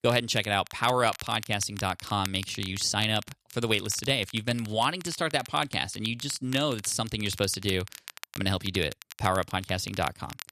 go ahead and check it out, poweruppodcasting.com. make sure you sign up for the waitlist today. if you've been wanting to start that podcast and you just know it's something you're supposed to do, i'm going to help you do it, poweruppodcasting.com.